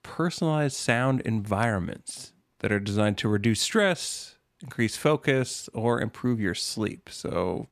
personalized sound environments that are designed to reduce stress increase focus or improve your sleep so